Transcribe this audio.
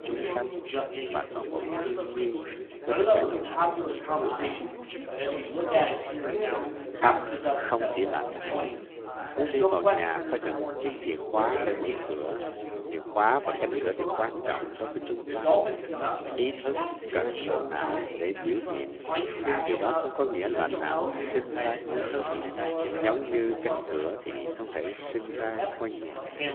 chúng sanh và toàn bộ thiên nhiên với tất cả những mầu nhiệm của nó. Tâm không chỉ là não. Muốn đi vào nhà, ta cần chiếc chìa khóa để mở cửa. Chìa khóa và cánh cửa đều quan trọng đối với chúng ta. Ý thức cần bộ não để biểu hiện, nhưng điều đó không có nghĩa là não sinh ra ý thức. Cũng giống như cánh cửa thì không thể sinh ra có nhà được.